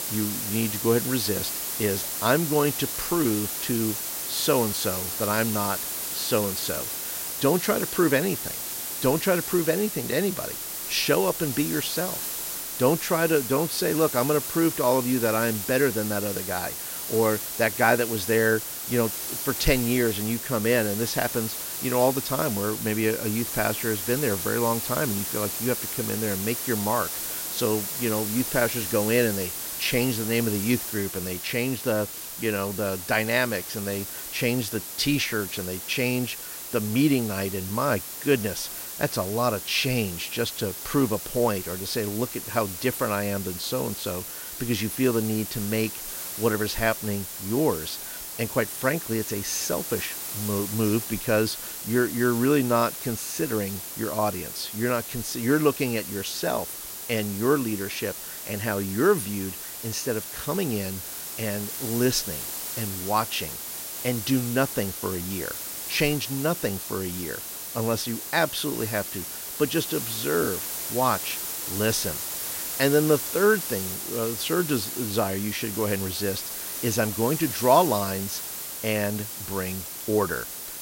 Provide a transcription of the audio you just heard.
you need to go ahead and resist is I'm going to prove to so and so that I'm not so and so. Don't try to prove anything. Don't try to prove anything to anybody. Show up and be yourself. Don't try to don't say, "Look, I'm going to prove to all of you that I'm better than that other guy or that guy that was there, you know, for 10 years and you come in and this happens, you know, all the time where maybe a, a youth pastor has been there a very long time and you feel like you have to come in there and make your mark. So, you know, youth pastors go in and they change the name of the youth group and they change the, you know, the dynamics and they change the t-shirts and they change the meeting night and my goodness that's a lot of change just to prove a point or to say look at how different i am than so and so because you feel the need to make whatever's happening yours and quite frankly it's a selfish move because you're you're really not considering your audience you're not consi- you're looking at yourself and your leadership and how you're viewed instead of coming in and listening and watching and do nothing for a year Change nothing for a year, unless you absolutely have to. But just observe, watch, listen, and then the third thing, uh, the third des- desire you should go ahead and resist is I'm going to draw lines and bring order.